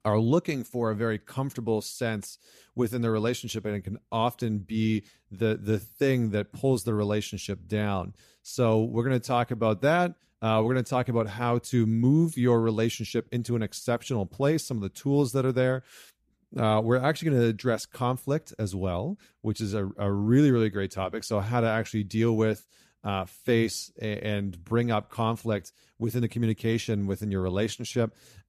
are looking for a very comfortable sense within the relationship and it can often be the the thing that pulls the relationship down so we're going to talk about that uh, we're going to talk about how to move your relationship into an exceptional place some of the tools that are there uh, we're actually going to address conflict as well which is a, a really really great topic so how to actually deal with uh, face and bring up conflict within the communication within your relationship,